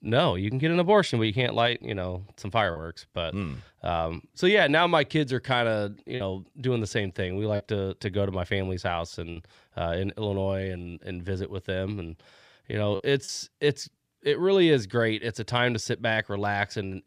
No, you can get an abortion, but you can't light you know some fireworks. But mm. um, so yeah, now my kids are kind of you know doing the same thing. We like to to go to my family's house and uh, in Illinois and and visit with them, and you know it's it's. It really is great. It's a time to sit back, relax, and